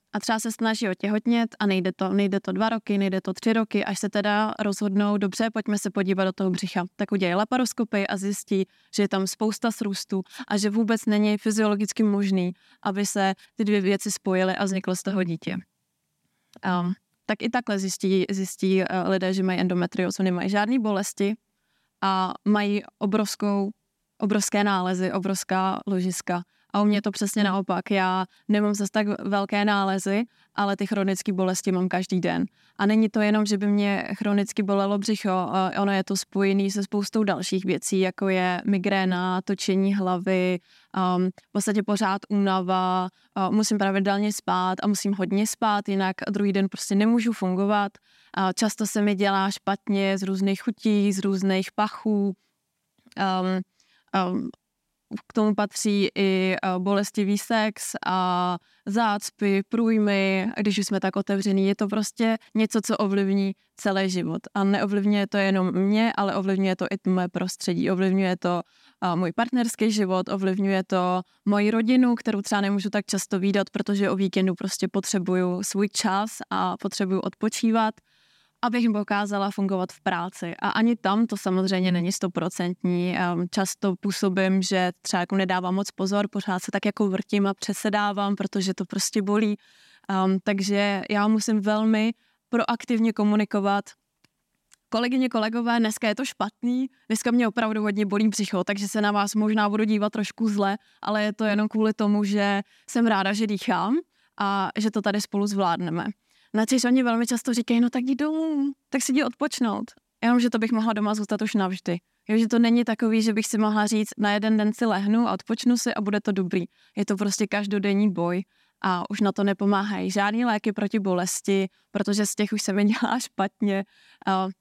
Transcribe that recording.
A třeba se snaží otěhotnět a nejde to, nejde to dva roky, nejde to tři roky, až se teda rozhodnou, dobře, pojďme se podívat do toho břicha. Tak udělají laparoskopy a zjistí, že je tam spousta srůstu a že vůbec není fyziologicky možný, aby se ty dvě věci spojily a vzniklo z toho dítě. A tak i takhle zjistí, zjistí lidé, že mají endometriozu, ne nemají žádné bolesti a mají obrovskou, obrovské nálezy, obrovská ložiska. A u mě to přesně naopak. Já nemám zase tak velké nálezy, ale ty chronické bolesti mám každý den. A není to jenom, že by mě chronicky bolelo břicho, Ono je to spojené se spoustou dalších věcí, jako je migréna, točení hlavy, um, v podstatě pořád únava, um, musím pravidelně spát a musím hodně spát, jinak druhý den prostě nemůžu fungovat. Um, často se mi dělá špatně z různých chutí, z různých pachů. Um, um, k tomu patří i bolestivý sex a zácpy, průjmy. Když už jsme tak otevření, je to prostě něco, co ovlivní celý život. A neovlivňuje to jenom mě, ale ovlivňuje to i mé prostředí. Ovlivňuje to můj partnerský život, ovlivňuje to moji rodinu, kterou třeba nemůžu tak často výdat, protože o víkendu prostě potřebuju svůj čas a potřebuju odpočívat. Abych mě pokázala fungovat v práci. A ani tam to samozřejmě není stoprocentní. Často působím, že třeba jako nedávám moc pozor, pořád se tak jako vrtím a přesedávám, protože to prostě bolí. Um, takže já musím velmi proaktivně komunikovat. Kolegyně, kolegové, dneska je to špatný. Dneska mě opravdu hodně bolí břicho, takže se na vás možná budu dívat trošku zle, ale je to jenom kvůli tomu, že jsem ráda, že dýchám a že to tady spolu zvládneme načež oni velmi často říkají, no, tak jdi domů, tak si jdi odpočnout. Já, že to bych mohla doma zůstat už navždy. Že to není takový, že bych si mohla říct, na jeden den si lehnu a odpočnu si a bude to dobrý. Je to prostě každodenní boj a už na to nepomáhají žádné léky proti bolesti, protože z těch už se mi dělá špatně. A